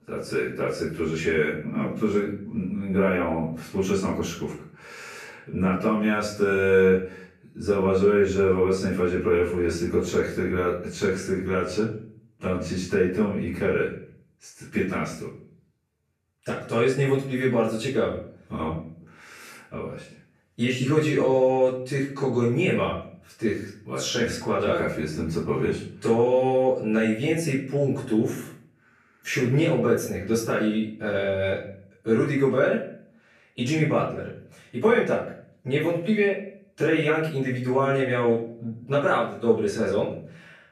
Tacy, tacy którzy, się, no, którzy grają w współczesną koszkówkę. Natomiast e, zauważyłeś, że w obecnej fazie playoffów jest tylko trzech, tych, trzech z tych graczy: Launcie Statum i Kerry. Z 15. Tak, to jest niewątpliwie bardzo ciekawe. O, o, właśnie. Jeśli chodzi o tych, kogo nie ma w tych właśnie. trzech składach, ciekaw jestem, co powiesz. To najwięcej punktów wśród nieobecnych dostali e, Rudy Gobert i Jimmy Butler. I powiem tak, niewątpliwie Trey Young indywidualnie miał naprawdę dobry sezon,